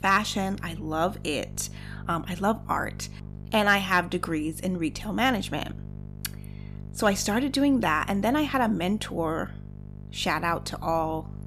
fashion. I love it, um, I love art. And I have degrees in retail management. So I started doing that. And then I had a mentor, shout out to all